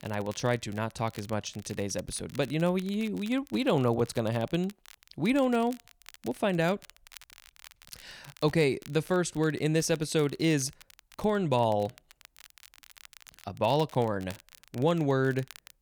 and I will try to not talk as much in today's episode. But you know, you, you, we don't know what's going to happen. We don't know. We'll find out. Okay, the first word in this episode is cornball. A ball of corn. One word.